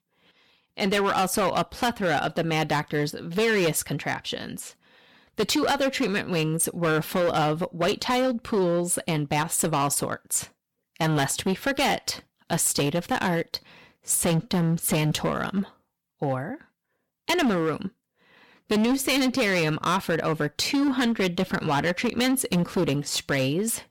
and there were also a plethora of the Mad Doctor's various contraptions. The two other treatment wings were full of white tiled pools and baths of all sorts. And lest we forget, a state of the art Sanctum Santorum or Enema Room. The new sanitarium offered over 200 different water treatments, including sprays,